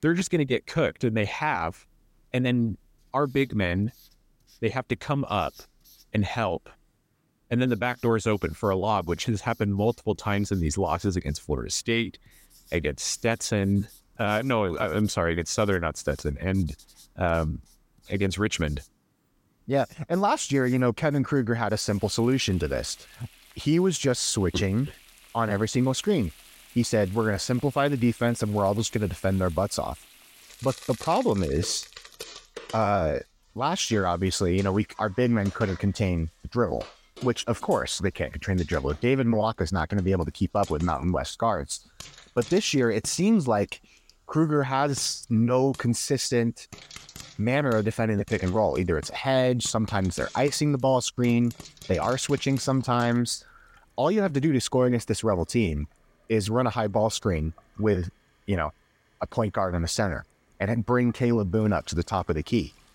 they're just going to get cooked, and they have. And then our big men, they have to come up. And help, and then the back door is open for a lob, which has happened multiple times in these losses against Florida State, against Stetson. Uh, no, I'm sorry, against Southern, not Stetson, and um, against Richmond. Yeah, and last year, you know, Kevin Krueger had a simple solution to this. He was just switching on every single screen. He said, "We're going to simplify the defense, and we're all just going to defend our butts off." But the problem is, uh. Last year, obviously, you know, we, our big men couldn't contain the dribble, which of course they can't contain the dribble. David Milwaukee is not going to be able to keep up with Mountain West guards. But this year, it seems like Kruger has no consistent manner of defending the pick and roll. Either it's a hedge, sometimes they're icing the ball screen, they are switching sometimes. All you have to do to score against this Rebel team is run a high ball screen with, you know, a point guard in the center and then bring Caleb Boone up to the top of the key.